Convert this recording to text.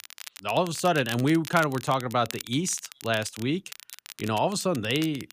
all of a sudden, and we kind of were talking about the East last week. You know, all of a sudden they